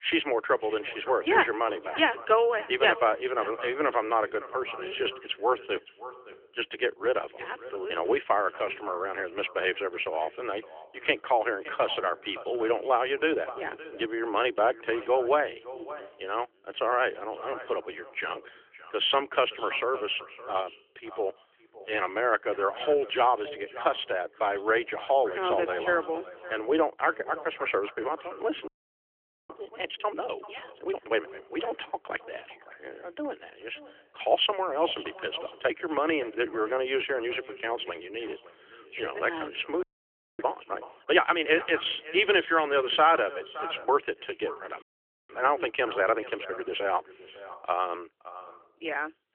she's more trouble than she's worth. Yeah. Here's your money back. Yeah, go away. Even yeah. if I even if, even if I'm not a good person, it's mm-hmm. just it's worth the just to get rid of them absolutely you know we fire a customer around here that misbehaves ever so often they you can't call here and cuss at our people we don't allow you to do that yeah we'll give you your money back until you go away mm-hmm. you know that's all right i don't i don't put up with your junk because some customer service uh, people in America, their whole job is to get cussed at by rageaholics oh, all day terrible. long. that's terrible! And we don't our, our customer service people. I tell them, listen, and just tell them no. Yeah. So we don't. Wait a minute, wait a minute. We don't talk like that here. You're not doing that. You just call somewhere else and be pissed off. Take your money and that you are going to use here and use it for counseling. You need it. True you know that kind. Of, just move on, right? But yeah, I mean, it, it's even if you're on the other side of it, it's worth it to get rid of. them. And mm-hmm. I don't think Kim's that. I think Kim's figured this out. Um, yeah.